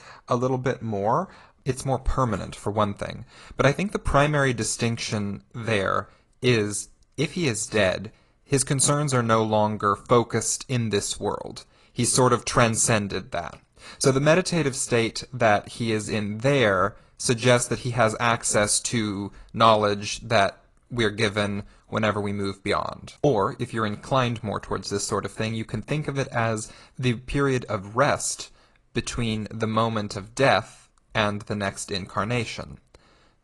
a little bit more. It's more permanent, for one thing. But I think the primary distinction there is if he is dead, his concerns are no longer focused in this world. He sort of transcended that. So the meditative state that he is in there suggests that he has access to knowledge that we're given whenever we move beyond. Or if you're inclined more towards this sort of thing, you can think of it as the period of rest. Between the moment of death and the next incarnation.